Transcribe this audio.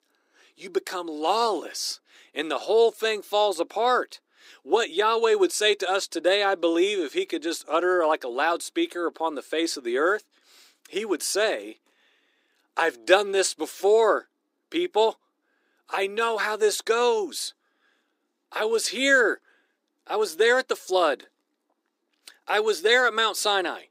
you become lawless and the whole thing falls apart. What Yahweh would say to us today, I believe, if he could just utter like a loudspeaker upon the face of the earth, he would say, I've done this before, people. I know how this goes. I was here. I was there at the flood. I was there at Mount Sinai.